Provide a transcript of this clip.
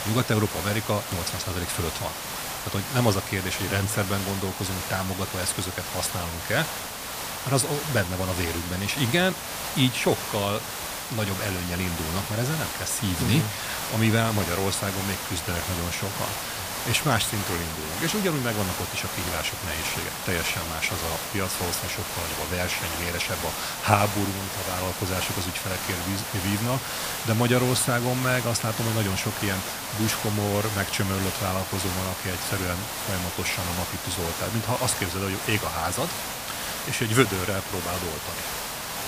Nyugat-Európa, Amerika 80 fölött van. Tehát hogy nem az a kérdés, hogy rendszerben gondolkozunk, támogató eszközöket használunk-e, mert az, az benne van a vérükben, és igen, így sokkal nagyobb előnnyel indulnak, mert ezzel nem kell szívni, mm. amivel Magyarországon még küzdenek nagyon sokan, mm. és más szintről indulnak. És ugyanúgy megvannak ott is a kihívások, nehézségek. Teljesen más az a piac, valószínűleg sokkal nagyobb a verseny, véresebb a háború, amit a vállalkozások az ügyfelekért vívnak, de Magyarországon meg azt látom, hogy nagyon sok ilyen buskomor, megcsömörlött vállalkozó van, aki egyszerűen folyamatosan a napi mint Mintha azt képzeld, hogy ég a házad, és egy vödörrel próbál oltani.